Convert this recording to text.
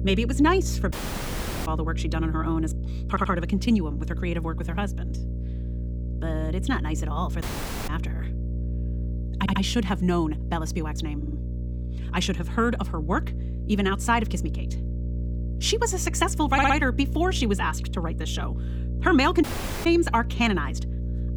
Maybe it was nice for Bella all the work she'd done on her own as part of a continuum with her creative work with her husband. But it's not nice at all for came after her. I should have known Bella Spuak's name. I should have heard of her work. Even outside of Kiss Me Kate. She was a successful writer before she was asked to write this show. Her male contemporaries' names are canonized.